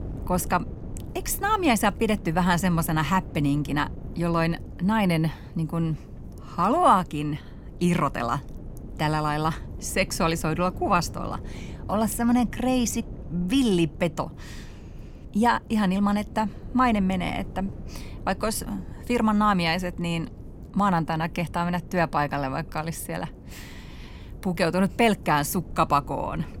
koska eks naamiaisia saa pidetty vähän semmoisena häppeninkinä, jolloin nainen niinkun haluaakin irrotella tällä lailla seksuaalisoidulla kuvastolla. Olla semmoinen crazy villipeto. Ja ihan ilman, että maine menee, että vaikka olisi firman naamiaiset, niin maanantaina kehtaa mennä työpaikalle, vaikka olisi siellä pukeutunut pelkkään sukkapakoon.